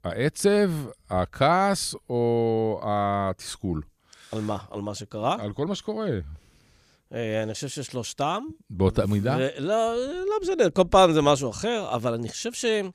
העצב, הכעס או התסכול? על מה? על מה שקרה? על כל מה שקורה. Hey, אני חושב ששלושתם. באותה מידה? ו- לא, לא בסדר, לא, לא, כל פעם זה משהו אחר, אבל אני חושב